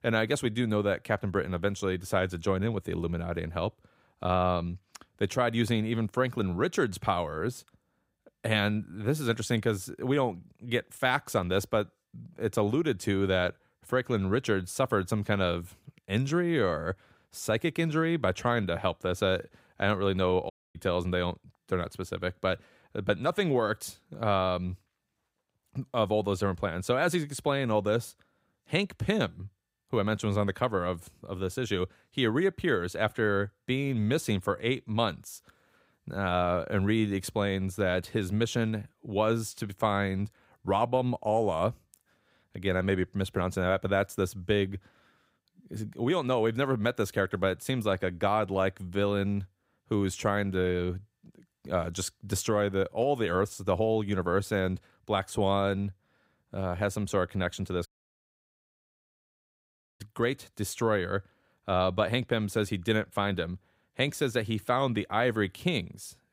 and I guess we do know that Captain Britain eventually decides to join in with the Illuminati and help. Um, they tried using even Franklin Richards' powers, and this is interesting because we don't get facts on this, but it's alluded to that. Franklin Richards suffered some kind of injury or psychic injury by trying to help this. I, I don't really know all details, and they don't—they're not specific. But, but nothing worked um, of all those different plans. So as he's explaining all this, Hank Pym, who I mentioned was on the cover of of this issue, he reappears after being missing for eight months, uh, and Reed explains that his mission was to find Robom Allah. Again, I may be mispronouncing that, but that's this big. We don't know; we've never met this character, but it seems like a godlike villain who is trying to uh, just destroy the all the Earths, the whole universe. And Black Swan uh, has some sort of connection to this Great Destroyer. Uh, but Hank Pym says he didn't find him. Hank says that he found the Ivory Kings